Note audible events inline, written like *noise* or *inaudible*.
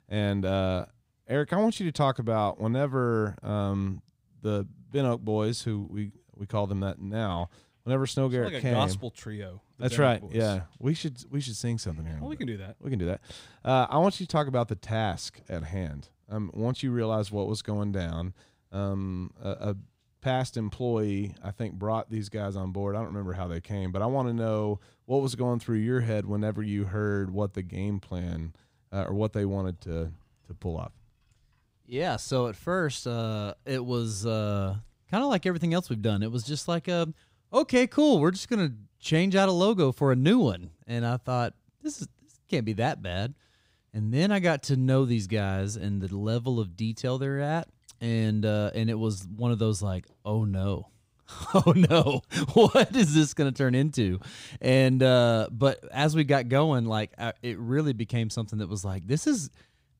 And uh, Eric, I want you to talk about whenever um, the Ben Oak Boys, who we we call them that now, whenever Snow it's Garrett like a came, gospel trio. The That's ben right. Yeah, we should we should sing something here. Well, we bit. can do that. We can do that. Uh, I want you to talk about the task at hand. Um, once you realize what was going down, um, a. a Past employee, I think brought these guys on board. I don't remember how they came, but I want to know what was going through your head whenever you heard what the game plan uh, or what they wanted to to pull off. yeah, so at first uh it was uh kind of like everything else we've done. It was just like a okay, cool, we're just gonna change out a logo for a new one, and I thought this is, this can't be that bad and then I got to know these guys and the level of detail they're at. And, uh, and it was one of those like, Oh no, *laughs* Oh no, *laughs* what is this going to turn into? And, uh, but as we got going, like I, it really became something that was like, this is,